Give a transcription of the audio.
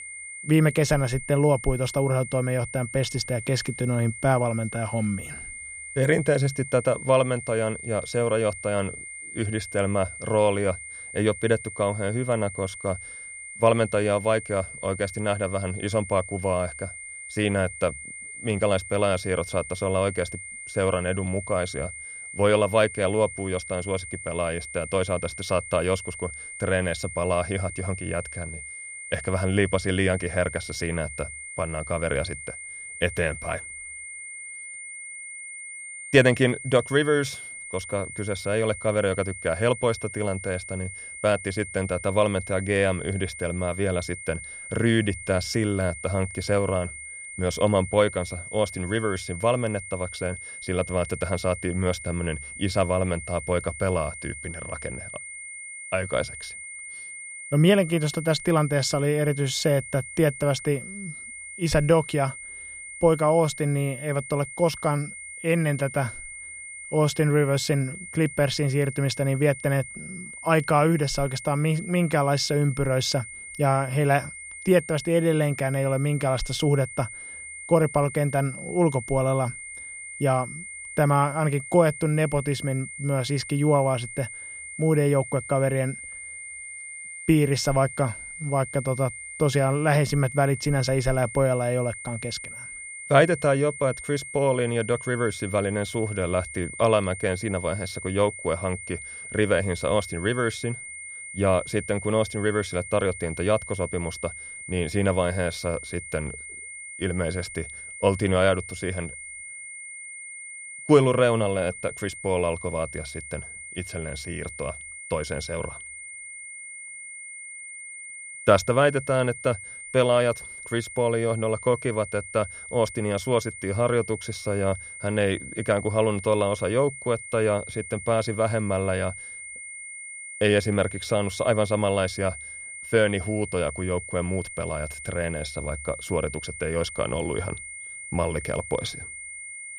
viime kesänä sitten luopui tuosta urheilutoimenjohtajan pestistä ja keskittyi noihin päävalmentajahommiin. hommiin. Perinteisesti tätä valmentajan ja seurajohtajan yhdistelmä, roolia, ei ole pidetty kauhean hyvänä, koska valmentajia on vaikea oikeasti nähdä vähän isompaa kuvaa ehkä siinä, että minkälaiset pelaajasiirrot saattaisi olla oikeasti seuran edun mukaisia. Voi olla vaikea luopua jostain suosikkipelaajista ja toisaalta sitten saattaa joskus, kun treeneissä palaa hihat johonkin jätkään, niin ehkä vähän liipasi liiankin herkässä siinä, että pannaan kaveria sitten eteenpäin. Tietenkin Doc Rivers, koska kyseessä ei ole kaveri, joka tykkää helpoista tilanteista, niin päätti sitten tätä valmentaja GM-yhdistelmää vielä sitten ryydittää sillä, että hankki seuraan myös oman poikansa Austin Riversin valmennettavakseen sillä tavalla, että tähän saatiin myös tämmöinen isä valmentaa poika pelaa tyyppinen rakenne aikaiseksi. No mielenkiintoista tässä tilanteessa oli erityisesti se, että tiettävästi isä Doc ja poika Austin niin eivät ole koskaan ennen tätä Austin Riversin Clippersin siirtymistä niin viettäneet aikaa yhdessä oikeastaan minkäänlaisissa ympyröissä. Ja heillä tiettävästi edelleenkään ei ole minkäänlaista suhdetta koripallokentän ulkopuolella. Ja tämä ainakin koettu nepotismin myös iski juovaa sitten muiden joukkuekaverien piirissä, vaikka, vaikka tota, tosiaan läheisimmät välit sinänsä isällä ja pojalla ei olekaan keskenään. Väitetään jopa, että Chris Paulin ja Doc Riversin välinen suhde lähti alamäkeen siinä vaiheessa, kun joukkue hankki riveihinsa Austin Riversin, ja sitten kun Austin Riversille tarjottiin tätä jatkosopimusta, niin siinä vaiheessa sitten ilmeisesti oltiin jo siihen kuilun reunalle, että Chris Paul alkoi vaatia sitten itselleen siirtoa toiseen seuraan. Tästä väitetään, että pelaajat Chris Paulin johdolla kokivat, että Austinia suosittiin harjoituksissa ja hän ei ikään kuin halunnut olla osa joukkuetta ja sitten pääsi vähemmällä ja ei esimerkiksi saanut aivan samanlaisia Fööni-huutoja kuin joukkueen muut pelaajat treeneissä, vaikka suoritukset ei olisikaan ollut ihan mallikelpoisia.